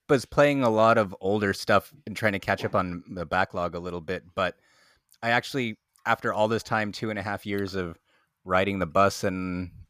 was playing a lot of older stuff and trying to catch up on the backlog a little bit. But I actually, after all this time—two and a half years of riding the bus and